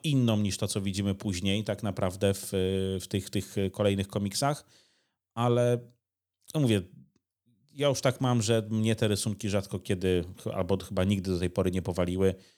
inną niż to, co widzimy później tak naprawdę w, w tych, tych kolejnych komiksach, ale to ja mówię, ja już tak mam, że mnie te rysunki rzadko kiedy. albo chyba nigdy do tej pory nie powaliły,